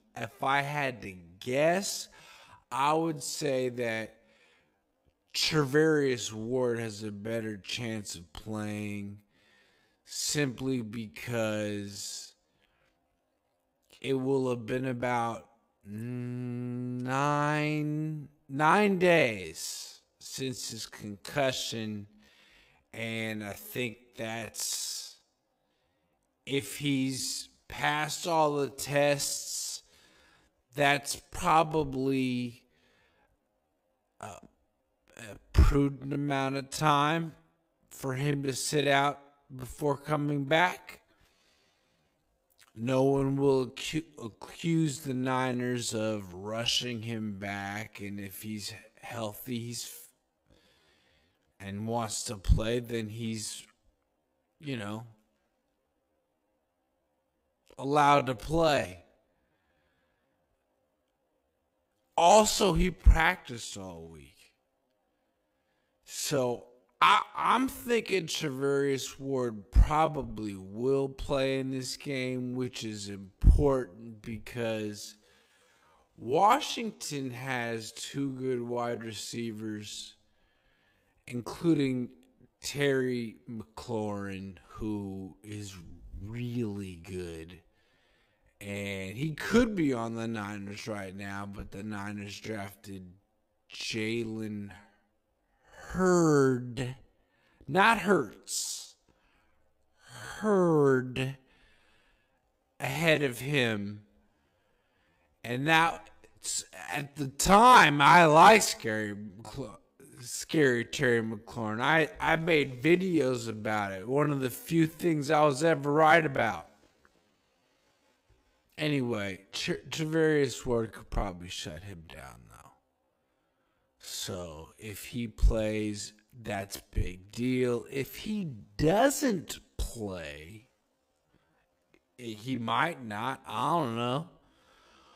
if I had to guess, I would say that Traverius Ward has a better chance of playing simply because it will have been about 9 9 days since his concussion and i think that's if he's passed all the tests that's probably a, a prudent amount of time for him to sit out before coming back no one will acu- accuse the niners of rushing him back and if he's healthy he's, and wants to play then he's you know allowed to play also he practiced all week so I, I'm thinking Travaris Ward probably will play in this game, which is important because Washington has two good wide receivers, including Terry McLaurin, who is really good, and he could be on the Niners right now. But the Niners drafted Jalen Hurd, not Hurts, Hurd, ahead of him, and now at the time I like scary, scary, Terry McLaurin. I, I made videos about it. One of the few things I was ever right about. Anyway, Tra- Travaris Ward could probably shut him down though. So if he plays that's big deal. If he doesn't play, he might not, I don't know.